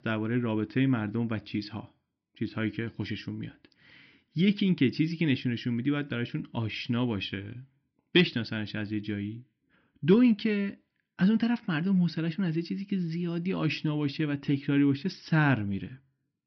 درباره رابطه مردم و چیزها چیزهایی که خوششون میاد یکی اینکه چیزی که نشونشون میدی باید براشون آشنا باشه بشناسنش از یه جایی دو اینکه از اون طرف مردم حوصلهشون از یه چیزی که زیادی آشنا باشه و تکراری باشه سر میره